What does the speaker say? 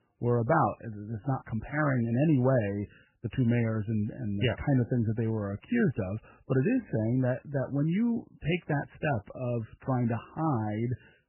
were about it's not comparing in any way the two mayors and, and the yeah. kind of things that they were accused of but it is saying that, that when you take that step of trying to hide